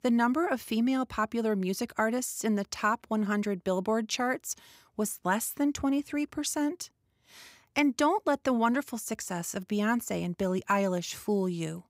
the number of female popular music artists in the top 100 billboard charts was less than 23%? And don't let the wonderful success of Beyoncé and Billie Eilish fool you.